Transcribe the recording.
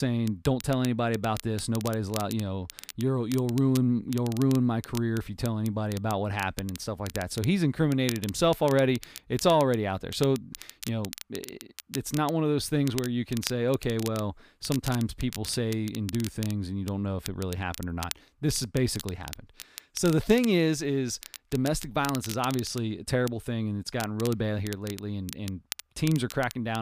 "Don't tell anybody about this. Nobody's allowed. You know, you'll you'll ruin you'll ruin my career if you tell anybody about what happened and stuff like that." So he's incriminated himself already. It's already out there. So, you know, it's not one of those things where you can say, "Okay, well, sometimes people say and do things, and you don't know if it really happened or not." This has basically happened. So the thing is, is domestic violence is obviously a terrible thing, and it's gotten really bad here lately, and, and teams are cracking